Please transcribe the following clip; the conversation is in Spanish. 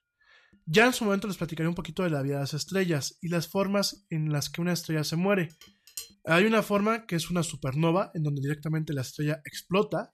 Ya en su momento les platicaré un poquito de la vida de las estrellas y las formas en las que una estrella se muere. Hay una forma que es una supernova en donde directamente la estrella explota.